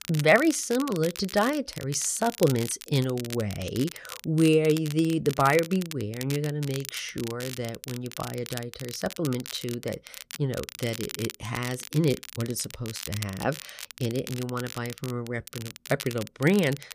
very similar to dietary supplements in a way where the the buyer beware and you're going to make sure that when you buy a dietary supplement too that you know that it, it has in it what it's supposed to have in it and you want to buy it from a reputable rep- rep- rep- brand